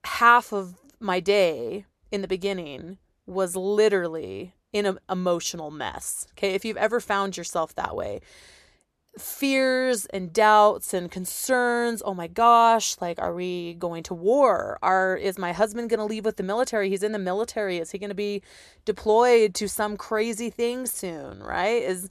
half of my day in the beginning was literally in an emotional mess okay if you've ever found yourself that way fears and doubts and concerns oh my gosh like are we going to war are is my husband going to leave with the military he's in the military is he going to be deployed to some crazy thing soon right is